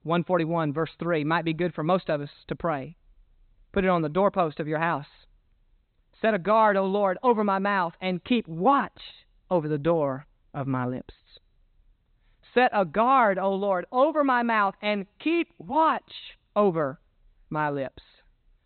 verse 3, might be good for most of us to pray. Put it on the doorpost of your house. Set a guard, O Lord, over my mouth and keep watch over the door of my lips. Set a guard, O Lord, over my mouth and keep watch over my lips.